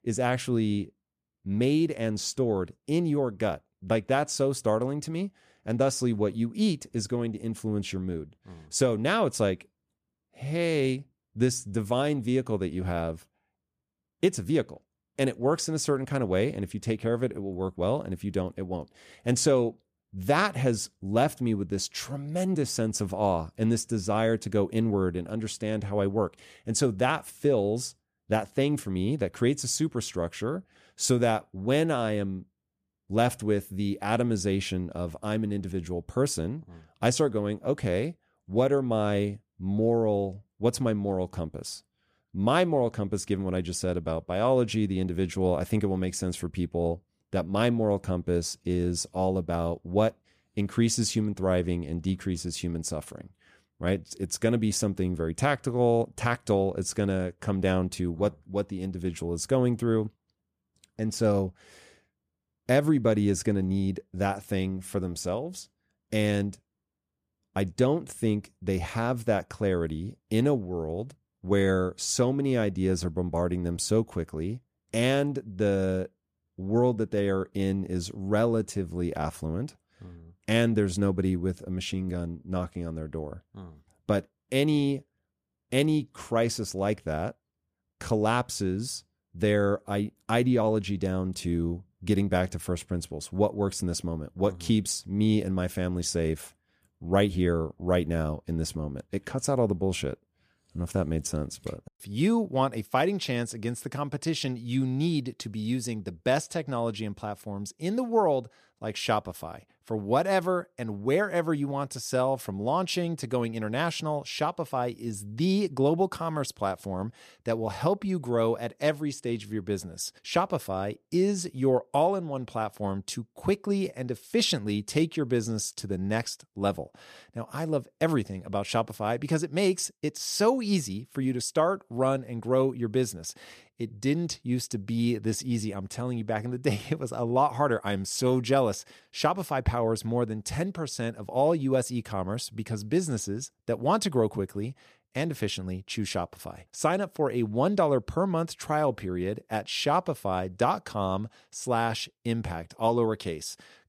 is actually made and stored in your gut. Like that's so startling to me. And thusly, what you eat is going to influence your mood. Mm. So now it's like, hey, this divine vehicle that you have, it's a vehicle and it works in a certain kind of way. And if you take care of it, it will work well. And if you don't, it won't. And so that has left me with this tremendous sense of awe and this desire to go inward and understand how i work and so that fills that thing for me that creates a superstructure so that when i am left with the atomization of i'm an individual person mm. i start going okay what are my moral what's my moral compass my moral compass given what i just said about biology the individual i think it will make sense for people that my moral compass is all about what increases human thriving and decreases human suffering. Right? It's, it's going to be something very tactical, tactile. It's going to come down to what what the individual is going through. And so everybody is going to need that thing for themselves and I don't think they have that clarity in a world where so many ideas are bombarding them so quickly and the world that they are in is relatively affluent mm-hmm. and there's nobody with a machine gun knocking on their door. Mm-hmm. But any any crisis like that collapses their ideology down to getting back to first principles. What works in this moment? Mm-hmm. What keeps me and my family safe right here right now in this moment? It cuts out all the bullshit. I don't know if that made sense, but if you want a fighting chance against the competition, you need to be using the best technology and platforms in the world like Shopify. For whatever and wherever you want to sell from launching to going international, Shopify is the global commerce platform that will help you grow at every stage of your business. Shopify is your all-in-one platform to quickly and efficiently take your business to the next level. Now, I love everything about Shopify because it makes it so easy for you to start Run and grow your business. It didn't used to be this easy. I'm telling you, back in the day, it was a lot harder. I'm so jealous. Shopify powers more than 10% of all US e commerce because businesses that want to grow quickly. And efficiently choose Shopify. Sign up for a $1 per month trial period at Shopify.com slash impact. All lowercase.